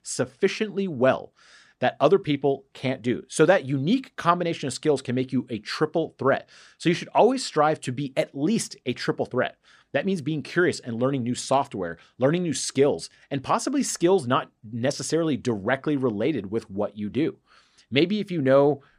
sufficiently well. That other people can't do. So, that unique combination of skills can make you a triple threat. So, you should always strive to be at least a triple threat. That means being curious and learning new software, learning new skills, and possibly skills not necessarily directly related with what you do. Maybe if you know